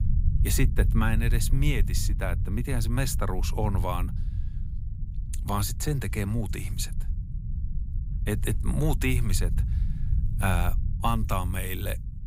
ja sitten, että mä en edes mieti sitä, että miten se mestaruus on vaan, vaan sitten sen tekee muut ihmiset. Että et muut ihmiset ää, antaa meille